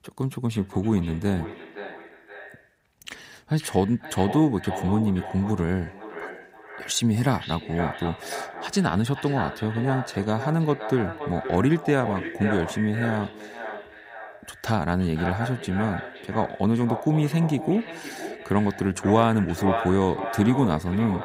조금 조금씩 보고 있는데, 사실 전, 저도 이렇게 부모님이 공부를 막 열심히 해라 라고 또 하진 않으셨던 것 같아요. 그냥 제가 하는 것들, 뭐 어릴 때야 막 공부 열심히 해야 좋다라는 얘기를 하셨지만, 제가 어느 정도 꿈이 생기고 그런 것들을 좋아하는 모습을 보여드리고 나서는